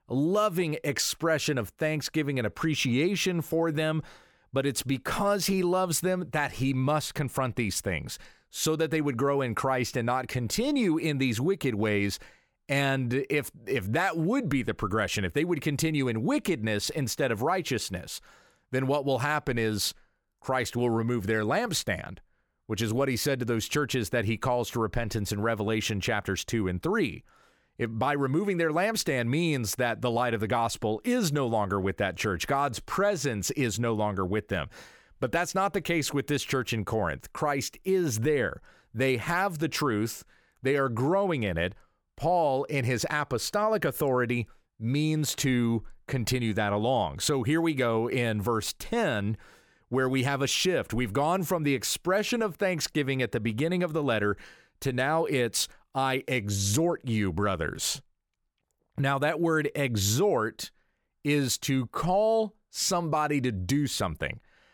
A loving expression of thanksgiving and appreciation for them but it's because he loves them that he must confront these things so that they would grow in Christ and not continue in these wicked ways and if if that would be the progression, if they would continue in wickedness instead of righteousness, then what will happen is Christ will remove their lampstand, which is what he said to those churches that he calls to repentance in Revelation chapters two and three. If by removing their lampstand means that the light of the gospel is no longer with that church. God's presence is no longer with them. But that's not the case with this church in Corinth. Christ is there. They have the truth, they are growing in it. Paul, in his apostolic authority, means to continue that along. So here we go in verse 10, where we have a shift. We've gone from the expression of thanksgiving at the beginning of the letter to now it's, I exhort you, brothers. Now, that word exhort is to call somebody to do something.